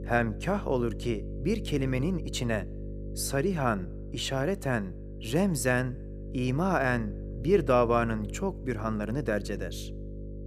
hem kah olur ki bir kelimenin içine sarihan, işareten, remzen, imaen bir davanın çok bürhanlarını derceder.